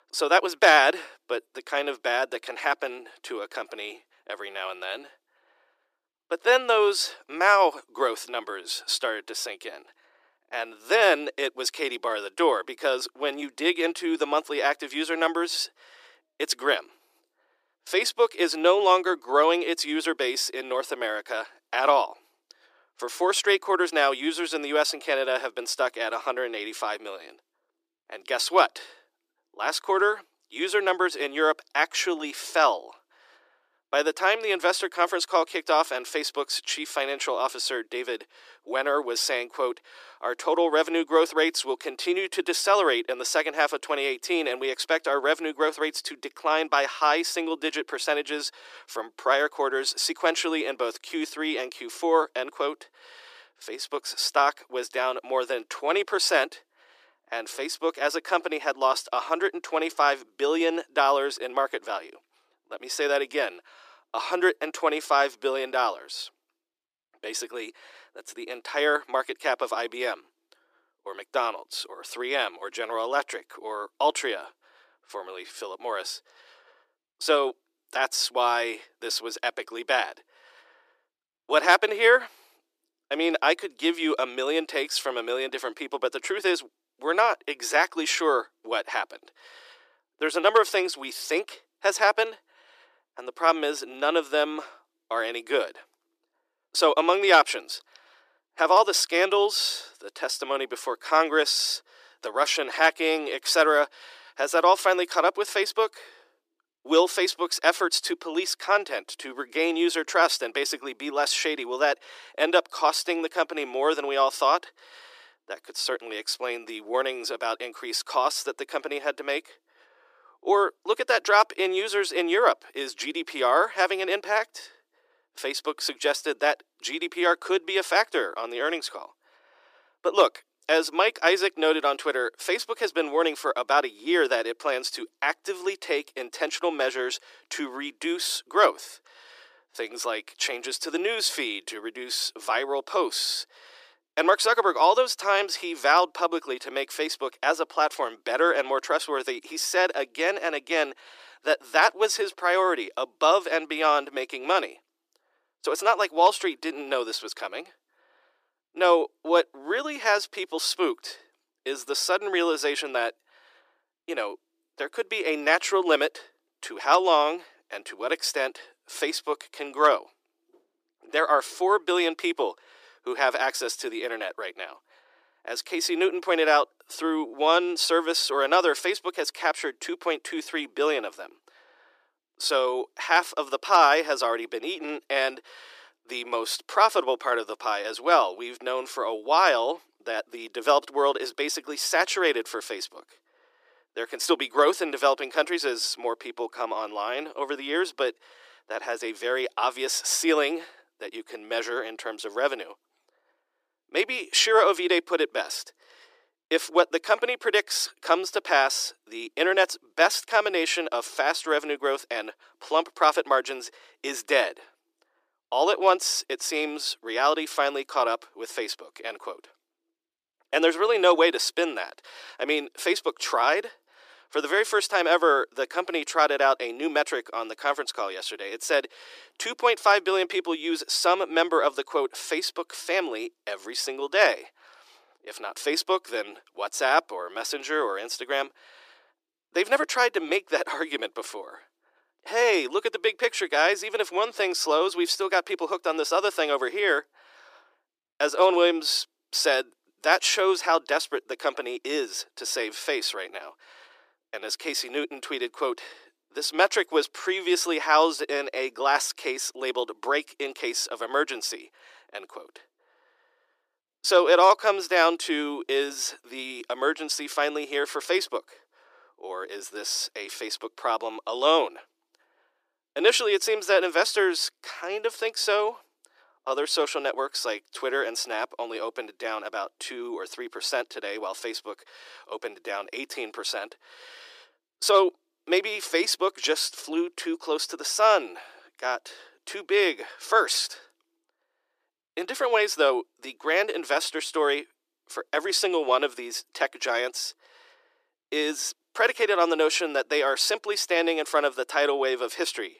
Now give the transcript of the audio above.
So that was bad, but the kind of bad that can happen to a company every now and then. But then those Mao growth numbers started to sink in. And then it was Katie Bar the door because when you dig into the monthly active user numbers, it's grim. Facebook is no longer growing its user base in North America at all. For four straight quarters now, users in the US and Canada have been stuck at 185 million. And guess what? Last quarter, user numbers in Europe actually fell. By the time the investor conference call kicked off and Facebook's Chief Financial Officer David Wenner was saying quote, "Our total revenue growth rates will continue to decelerate in the second half of 2018, and we expect our revenue growth rates to decline by high single-digit percentages from prior quarters sequentially in both Q3 and Q4, end quote." Facebook's stock was down more than 20%. And Facebook as a company had lost $125 billion in market value. Let me say that again $125 billion. Basically, that's the entire market cap of IBM or McDonald's or 3M or General Electric or Altria, formerly Philip Morris. So that's why this was epically bad. What happened here? I mean, I could give you a million takes from a million different people, but the truth is, we're not exactly sure what happened. There's a number of things we think has happened, and the problem is none of them are any good. So, among the options, have all the scandals, the testimony before Congress, the Russian hacking, etc., has that all finally caught up with Facebook? Will Facebook's efforts to police content, to regain user trust and basically be less shady will that end up costing the company more than we all thought? That could certainly explain the warnings about increased costs that the company had to make. Or look at that drop in users in Europe. Is GDPR having an impact? Facebook suggested that GDPR could be a factor on the earnings call. But look, as Mike Isaac noted on Twitter, Facebook has been warning for about a year that it plans to actively take intentional measures to reduce growth. Things like changes to the news feed to reduce viral posts. And Mark Zuckerberg, all those times he vowed publicly to make Facebook as a platform better and more trustworthy, he said again and again that that was his priority above and beyond making money. So it's not like Wall Street didn't know this was coming. No, what really has people spooked is the sudden realization that, you know, there could be a natural limit to how long and to what extent Facebook can grow. There are 4 billion people. Who have access to the internet right now? As Casey Newton pointed out, through one service or another, Facebook has captured 2.23 billion of them. So half of the pie has already been eaten, and the most profitable part of the pie as well. We've known for a while that the developed world is basically saturated for Facebook. There can still be growth in developing countries as more people come online over the years, but that has a very obvious ceiling that you can measure in terms of revenue maybe shira ovide put it best if what the company predicts comes to pass the internet's best combination of fast revenue growth and plump profit margins is dead all at once it seems reality finally caught up with facebook end quote and there's really no way to spin that i mean facebook tried for the very first time ever, the company trotted out a new metric on the conference call yesterday. It said 2.5 billion people use some member of the quote Facebook family every single day. If not Facebook, then WhatsApp or Messenger or Instagram. They've never tried to make that argument before. Hey, look at the big picture, guys. Even if one thing slows, we've still got people hooked on this other thing over here. As Owen Williams said, that shows how desperate the company is to save face right now and as casey newton tweeted quote this metric was previously housed in a glass case labeled break in case of emergency end quote so it all comes down to is the emergency finally here for facebook or is this a facebook problem alone initially it seems that investors kind of think so other social networks like Twitter and Snap only opened down about 2 or 3% today while Facebook opened down 18%. So maybe Facebook just flew too close to the sun, got too big first. In different ways though, the grand investor story for every single one of these tech giants is Predicated on the notion that they are simply standing in front of the tidal wave of history,